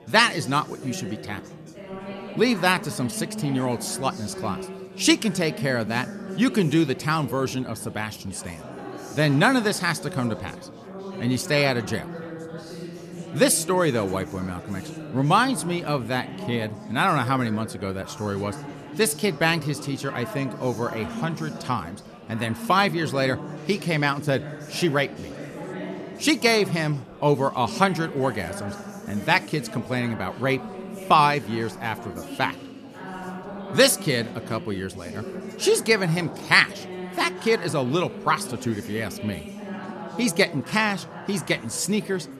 that is not what you should be tapping. Leave that to some 16 year old slut in his class. She can take care of that. You can do the town version of Sebastian Stan. Then none of this has to come to pass, and you stay out of jail this story though white boy malcolm x reminds me of that kid and i don't know how many months ago that story was this kid banged his teacher i think over a hundred times and then five years later he came out and said she raped me she gave him over a hundred orgasms and that kid's complaining about rape five years after the fact this kid a couple years later she's giving him cash that kid is a little prostitute if you ask me he's getting cash, he's getting sneakers,